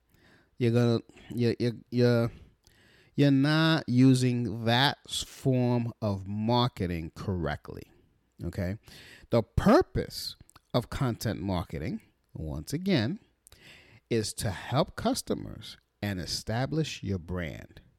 you're gonna you're you you're not using that form of marketing correctly okay the purpose of content marketing once again is to help customers and establish your brand,